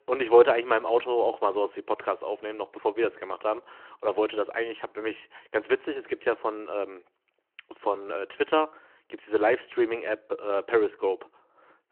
Und ich wollte eigentlich meinem Auto auch mal sowas wie Podcasts aufnehmen, noch bevor wir das gemacht haben. Oder da wollte das eigentlich, ich habe mich ganz witzig, es gibt ja von, ähm, von äh, Twitter, gibt es diese Livestreaming-App äh, Periscope.